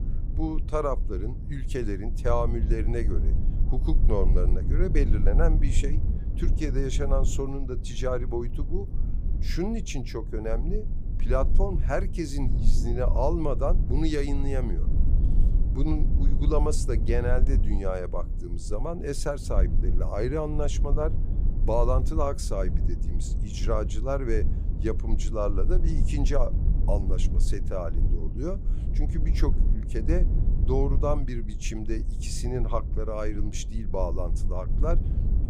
Bu tarafların, ülkelerin teamüllerine göre, hukuk normlarına göre belirlenen bir şey. Türkiye'de yaşanan sorunun da ticari boyutu bu. Şunun için çok önemli, platform herkesin iznini almadan bunu yayınlayamıyor. Bunun uygulaması da genelde dünyaya baktığımız zaman eser sahipleriyle ayrı anlaşmalar... ...bağlantılı hak sahibi dediğimiz icracılar ve yapımcılarla da bir ikinci anlaşma seti halinde oluyor. Çünkü birçok ülkede doğrudan bir biçimde ikisinin hakları ayrılmış değil bağlantılı haklar...